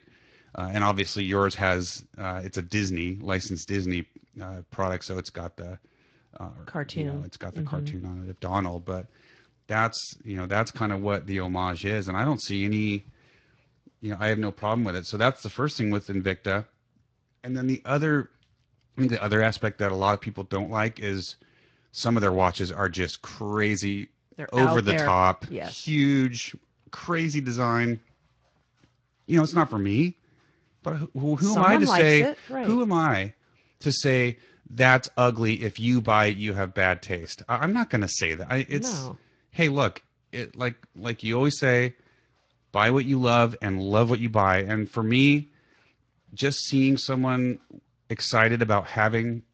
Uh, and obviously yours has. Uh, it's a Disney licensed Disney uh, product, so it's got the. Uh, or, cartoon you know, it's got the mm-hmm. cartoon on it of donald but that's you know that's kind of what the homage is and i don't see any you know i have no problem with it so that's the first thing with invicta and then the other i think the other aspect that a lot of people don't like is some of their watches are just crazy they're over the there. top yes. huge crazy design you know it's not for me but who, who am i to say right. who am i to say that's ugly if you buy it you have bad taste i'm not going to say that I, it's no. hey look it like like you always say buy what you love and love what you buy and for me just seeing someone excited about having